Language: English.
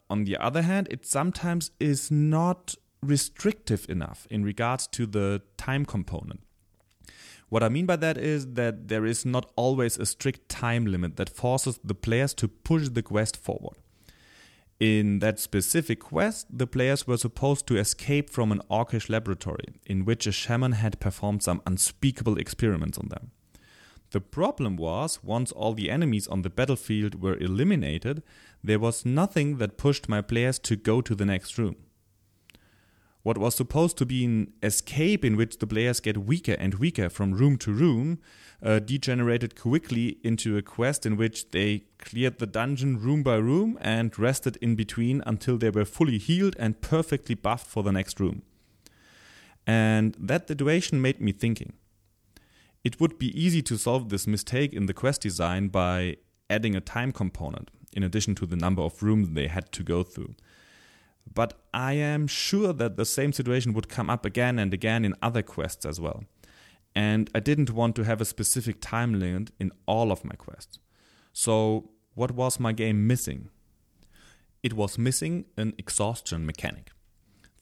on the other hand, it sometimes is not restrictive enough in regards to the time component. What I mean by that is that there is not always a strict time limit that forces the players to push the quest forward. In that specific quest, the players were supposed to escape from an orcish laboratory, in which a shaman had performed some unspeakable experiments on them. The problem was, once all the enemies on the battlefield were eliminated, there was nothing that pushed my players to go to the next room. What was supposed to be an escape in which the players get weaker and weaker from room to room uh, degenerated quickly into a quest in which they cleared the dungeon room by room and rested in between until they were fully healed and perfectly buffed for the next room. And that situation made me thinking. It would be easy to solve this mistake in the quest design by adding a time component in addition to the number of rooms they had to go through. But I am sure that the same situation would come up again and again in other quests as well. And I didn't want to have a specific time limit in all of my quests. So what was my game missing? It was missing an exhaustion mechanic.